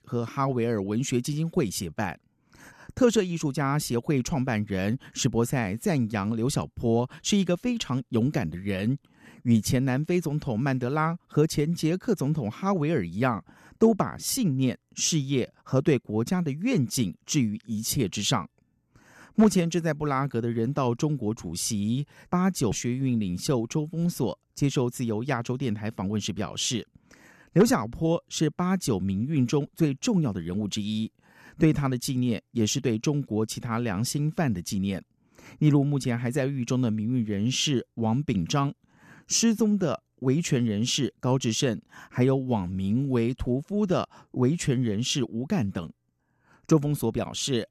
和哈维尔文学基金会协办。特赦艺术家协会创办人史博塞赞扬刘晓波是一个非常勇敢的人，与前南非总统曼德拉和前捷克总统哈维尔一样，都把信念、事业和对国家的愿景置于一切之上。目前正在布拉格的人道中国主席八九学运领袖周峰所接受自由亚洲电台访问时表示，刘晓波是八九民运中最重要的人物之一。对他的纪念，也是对中国其他良心犯的纪念，例如目前还在狱中的名誉人士王炳章，失踪的维权人士高志胜，还有网名为“屠夫”的维权人士吴干等。周峰所表示